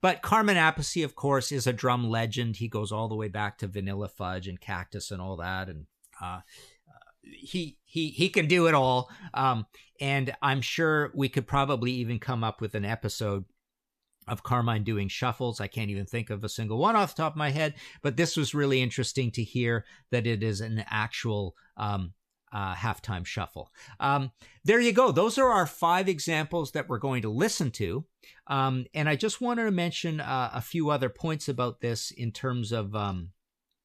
But Carmen Apesy, of course, is a drum legend. He goes all the way back to Vanilla Fudge and Cactus and all that and uh he he he can do it all um and i'm sure we could probably even come up with an episode of carmine doing shuffles i can't even think of a single one off the top of my head but this was really interesting to hear that it is an actual um uh, halftime shuffle um there you go those are our five examples that we're going to listen to um and i just wanted to mention uh, a few other points about this in terms of um